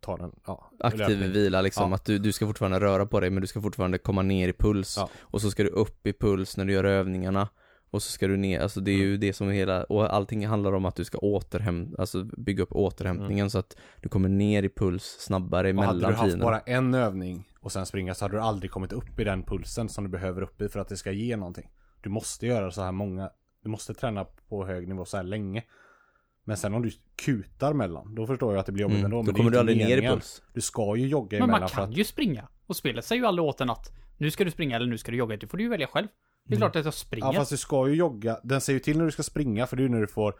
tar den, ja. Aktiv vila liksom ja. att du, du ska fortfarande röra på dig men du ska fortfarande komma ner i puls ja. Och så ska du upp i puls när du gör övningarna och så ska du ner, alltså det är ju mm. det som hela, och allting handlar om att du ska återhämta, alltså bygga upp återhämtningen mm. så att Du kommer ner i puls snabbare och emellan Har du haft trinen. bara en övning och sen springa så har du aldrig kommit upp i den pulsen som du behöver upp i för att det ska ge någonting Du måste göra så här många, du måste träna på hög nivå så här länge Men sen om du kutar mellan, då förstår jag att det blir jobbigt mm. ändå om då du blir kommer du aldrig ner i puls. Du ska ju jogga Men emellan Men man kan att... ju springa och spelet säger ju aldrig åt en att nu ska du springa eller nu ska du jogga. Det får du ju välja själv. Det är mm. klart att jag springer. Ja fast du ska ju jogga. Den säger ju till när du ska springa för det är ju när du får